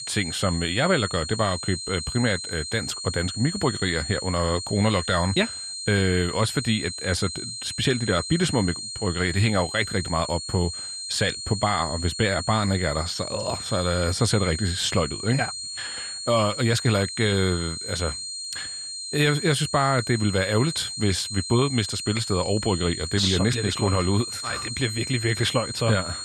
ting, som jeg valgte at gøre, det var at købe øh, primært øh, dansk og danske mikrobryggerier her under coronalockdown. Ja. Øh, også fordi, at altså, specielt de der bittesmå mikrobryggerier, det hænger jo rigtig, rigtig meget op på salg på bar, og hvis bare er barn ikke er der så, øh, så er der, så ser det rigtig sløjt ud. Ikke? Ja. Og, og jeg skal heller ikke... Øh, altså, jeg, jeg, synes bare, at det ville være ærgerligt, hvis vi både mister spillesteder og bryggeri, og det vil jeg næsten ikke kunne sløjt. holde ud. Nej, det bliver virkelig, virkelig sløjt. Så. Ja.